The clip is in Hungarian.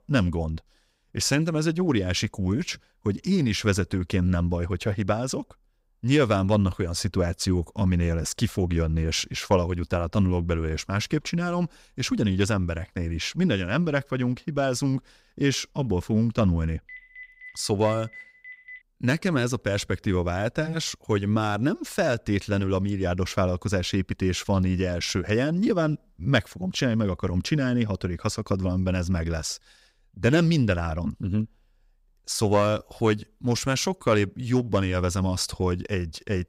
nem gond. És szerintem ez egy óriási kulcs, hogy én is vezetőként nem baj, hogyha hibázok. Nyilván vannak olyan szituációk, aminél ez ki fog jönni, és, és valahogy utána tanulok belőle, és másképp csinálom, és ugyanígy az embereknél is. Mindegy, emberek vagyunk, hibázunk, és abból fogunk tanulni. Szóval Nekem ez a perspektíva váltás, hogy már nem feltétlenül a milliárdos vállalkozás építés van így első helyen. Nyilván meg fogom csinálni, meg akarom csinálni, hatodik, ha szakad valamiben ez meg lesz. De nem minden áron. Uh-huh. Szóval hogy most már sokkal jobban élvezem azt, hogy egy, egy